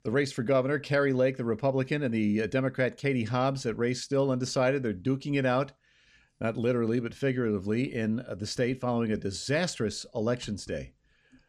the race for governor, Carrie Lake, the Republican, and the uh, Democrat Katie Hobbs, that race still undecided. They're duking it out, not literally, but figuratively, in the state following a disastrous elections day